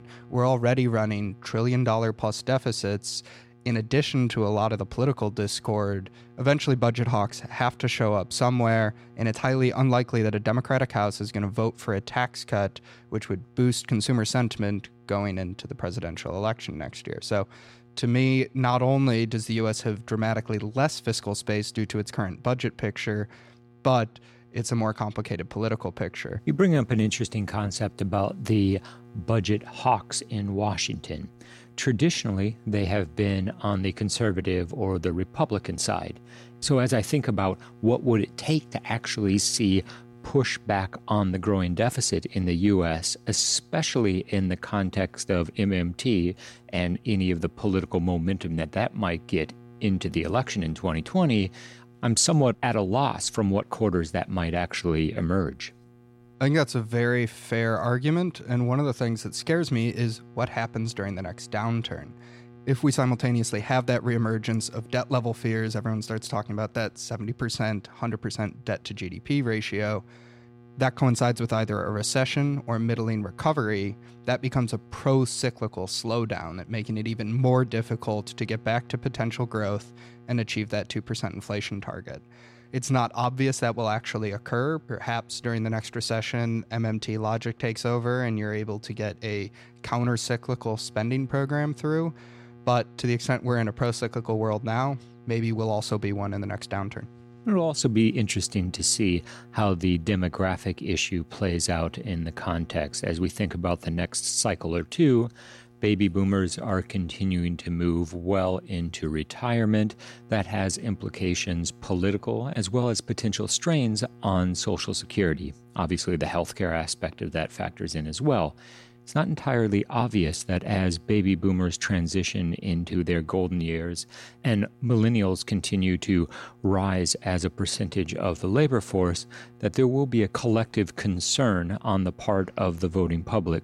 We're already running trillion dollar plus deficits. In addition to a lot of the political discord, eventually budget hawks have to show up somewhere. And it's highly unlikely that a Democratic House is going to vote for a tax cut, which would boost consumer sentiment going into the presidential election next year. So to me, not only does the U.S. have dramatically less fiscal space due to its current budget picture, but it's a more complicated political picture. You bring up an interesting concept about the budget hawks in Washington. Traditionally, they have been on the conservative or the Republican side. So as I think about what would it take to actually see push back on the growing deficit in the US, especially in the context of MMT and any of the political momentum that that might get into the election in 2020, I'm somewhat at a loss from what quarters that might actually emerge. I think that's a very fair argument. And one of the things that scares me is what happens during the next downturn. If we simultaneously have that reemergence of debt level fears, everyone starts talking about that 70%, 100% debt to GDP ratio, that coincides with either a recession or a middling recovery. That becomes a pro cyclical slowdown, at making it even more difficult to get back to potential growth and achieve that 2% inflation target. It's not obvious that will actually occur. Perhaps during the next recession, MMT logic takes over and you're able to get a counter cyclical spending program through. But to the extent we're in a pro cyclical world now, maybe we'll also be one in the next downturn. It'll also be interesting to see how the demographic issue plays out in the context as we think about the next cycle or two baby boomers are continuing to move well into retirement that has implications political as well as potential strains on social security obviously the healthcare aspect of that factor's in as well it's not entirely obvious that as baby boomers transition into their golden years and millennials continue to rise as a percentage of the labor force that there will be a collective concern on the part of the voting